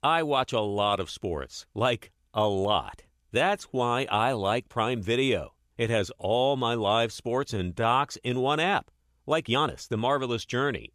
I watch a lot of sports, like a lot. That's why I like Prime Video. It has all my live sports and docs in one app, like Giannis, The Marvelous Journey,